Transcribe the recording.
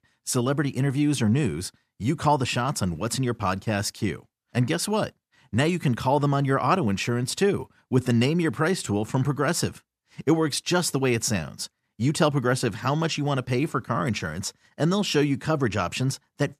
celebrity interviews or news, you call the shots on What's in Your Podcast queue. And guess what? Now you can call them on your auto insurance too with the Name Your Price tool from Progressive. It works just the way it sounds. You tell Progressive how much you want to pay for car insurance, and they'll show you coverage options that